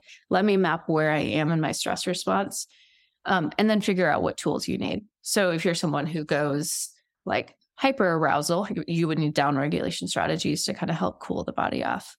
let me map where I am in my stress response, um and then figure out what tools you need. So if you're someone who goes like Hyper arousal, you would need down regulation strategies to kind of help cool the body off.